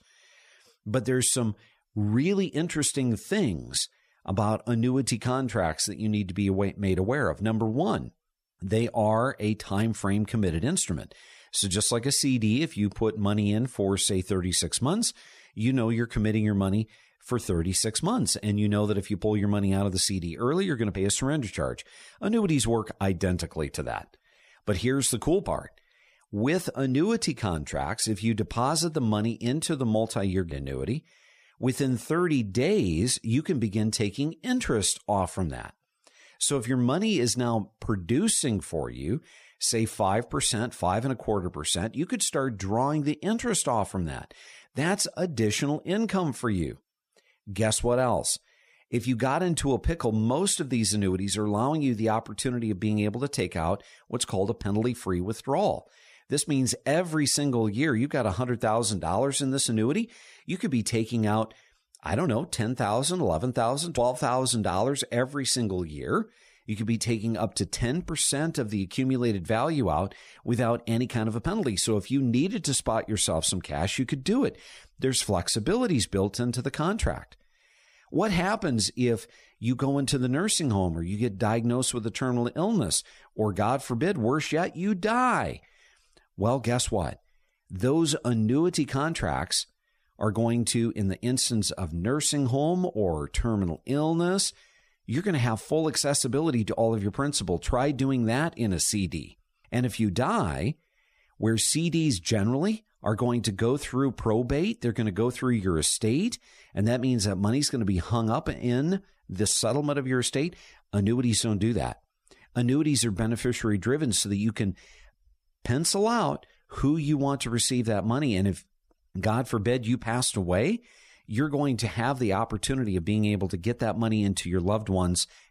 but there's some really interesting things about annuity contracts that you need to be made aware of number 1 they are a time frame committed instrument so just like a CD if you put money in for say 36 months you know, you're committing your money for 36 months, and you know that if you pull your money out of the CD early, you're going to pay a surrender charge. Annuities work identically to that. But here's the cool part with annuity contracts, if you deposit the money into the multi year annuity, within 30 days, you can begin taking interest off from that. So if your money is now producing for you, say 5%, 5.25%, you could start drawing the interest off from that. That's additional income for you. Guess what else? If you got into a pickle, most of these annuities are allowing you the opportunity of being able to take out what's called a penalty free withdrawal. This means every single year you've got $100,000 in this annuity. You could be taking out, I don't know, $10,000, $11,000, $12,000 every single year. You could be taking up to 10% of the accumulated value out without any kind of a penalty. So, if you needed to spot yourself some cash, you could do it. There's flexibilities built into the contract. What happens if you go into the nursing home or you get diagnosed with a terminal illness, or God forbid, worse yet, you die? Well, guess what? Those annuity contracts are going to, in the instance of nursing home or terminal illness, you're going to have full accessibility to all of your principal try doing that in a cd and if you die where cds generally are going to go through probate they're going to go through your estate and that means that money's going to be hung up in the settlement of your estate annuities don't do that annuities are beneficiary driven so that you can pencil out who you want to receive that money and if god forbid you passed away you're going to have the opportunity of being able to get that money into your loved one's